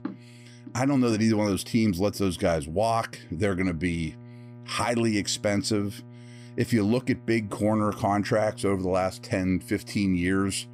I don't know that either one of those teams lets those guys walk. They're going to be highly expensive. If you look at big corner contracts over the last 10, 15 years,